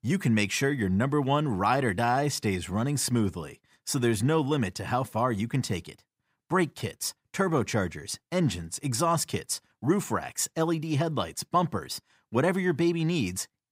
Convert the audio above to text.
you can make sure your number one ride or die stays running smoothly, so there's no limit to how far you can take it. Brake kits, turbochargers, engines, exhaust kits, roof racks, LED headlights, bumpers, whatever your baby needs,